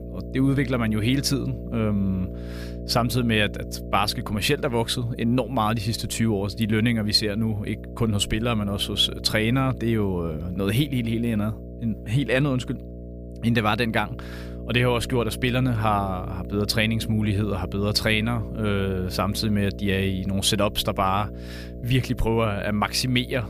og det udvikler man jo hele tiden, um, samtidig med, at, at basket kommercielt er vokset enormt meget de sidste 20 år, så de lønninger, vi ser nu, ikke kun hos spillere, men også hos trænere, det er jo noget helt helt helt andet en helt anden undskyld, end det var dengang. Og det har jeg også gjort, at spillerne har, har bedre træningsmuligheder og bedre træner, øh, samtidig med, at de er i nogle setups, der bare virkelig prøver at maksimere